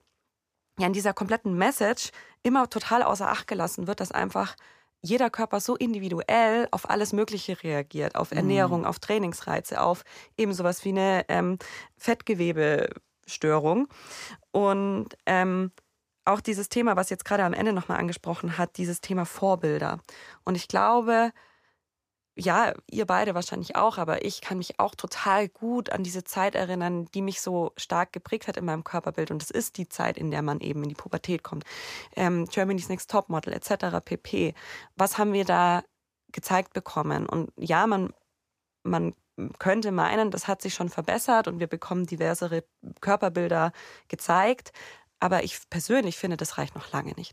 ja, in dieser kompletten Message immer total außer Acht gelassen wird, dass einfach jeder Körper so individuell auf alles Mögliche reagiert, auf Ernährung, mm. auf Trainingsreize, auf eben sowas wie eine ähm, Fettgewebe- Störung. Und ähm, auch dieses Thema, was jetzt gerade am Ende nochmal angesprochen hat, dieses Thema Vorbilder. Und ich glaube, ja, ihr beide wahrscheinlich auch, aber ich kann mich auch total gut an diese Zeit erinnern, die mich so stark geprägt hat in meinem Körperbild. Und das ist die Zeit, in der man eben in die Pubertät kommt. Ähm, Germany's Next Top Model, etc. pp. Was haben wir da gezeigt bekommen? Und ja, man kann. Könnte meinen, das hat sich schon verbessert und wir bekommen diversere Körperbilder gezeigt. Aber ich persönlich finde, das reicht noch lange